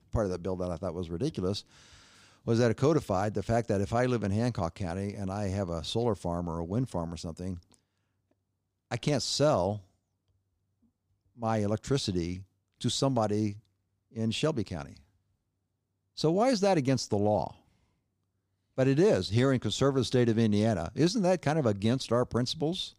part of that bill that I thought was ridiculous was that it codified the fact that if I live in Hancock County and I have a solar farm or a wind farm or something, I can't sell my electricity to somebody in Shelby County. So why is that against the law? But it is here in conservative state of Indiana. Isn't that kind of against our principles?